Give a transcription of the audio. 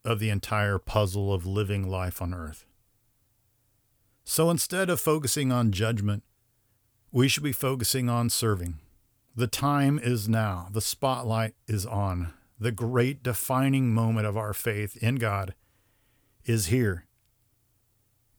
of the entire puzzle of living life on earth. So instead of focusing on judgment, we should be focusing on serving. The time is now, the spotlight is on. The great defining moment of our faith in God is here.